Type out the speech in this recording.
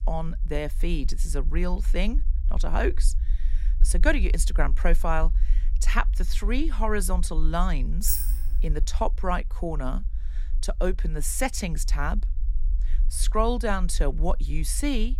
on their feed. This is a real thing, not a hoax. So go to your Instagram profile, tap the three horizontal lines in the top right corner to open the settings tab, scroll down to what you see.